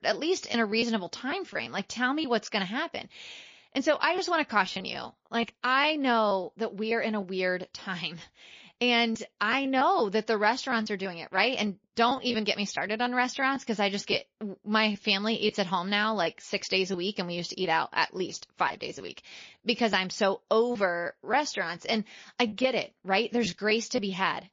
at least in a reasonable time frame like tell me what's gonna happen and so I just want to caution you like, I know that we're in a weird time, and I know that the restaurants are doing it, right? And don't even get me started on restaurants because I just get my family eats at home now, like six days a week, and we used to eat out at least five days a week because I'm so over restaurants. And I get it, right? There's grace to be had.